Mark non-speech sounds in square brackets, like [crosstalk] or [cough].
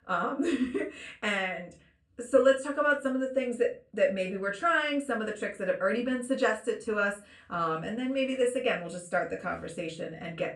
um, [laughs] and. So let's talk about some of the things that, that maybe we're trying, some of the tricks that have already been suggested to us. Um, and then maybe this again, we'll just start the conversation and get